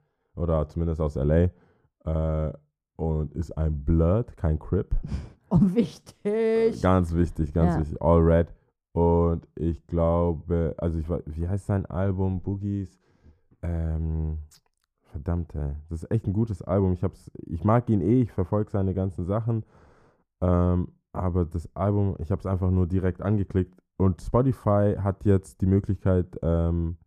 Oder zumindest aus LA. Äh, und ist ein Blurt, kein Crip. und oh, wichtig. ganz wichtig, ganz yeah. wichtig. All red. Und ich glaube, also ich war, wie heißt sein Album Boogies? Ähm, verdammt, das ist echt ein gutes Album. Ich, hab's, ich mag ihn eh, ich verfolge seine ganzen Sachen. Ähm, aber das Album, ich habe es einfach nur direkt angeklickt. Und Spotify hat jetzt die Möglichkeit, ähm,